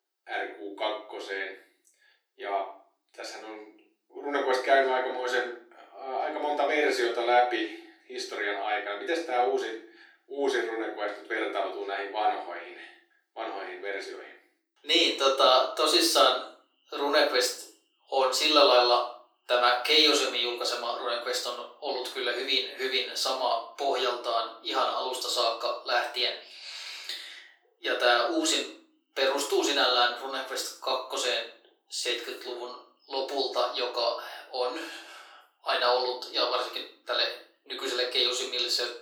RQ2. Ja tässähän on Runekuest käynyt ää, aika monta versiota läpi historian aikana. Miten tämä uusin, uusin Runekuest nyt vertautuu näihin vanhoihin, vanhoihin versioihin? Niin, tota, tosissaan RuneQuest on sillä lailla, tämä Keiosemin julkaisema RuneQuest on ollut kyllä hyvin, hyvin sama pohjaltaan ihan alusta saakka lähtien. Ja tämä uusin perustuu sinällään RuneQuest 2. 70-luvun lopulta, joka on aina ollut, ja varsinkin tälle nykyiselle keijusimille se